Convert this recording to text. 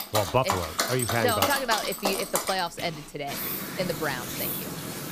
well, Buffalo. And, Are you no? About? I'm talking about if you if the playoffs ended today and the Browns. Thank you.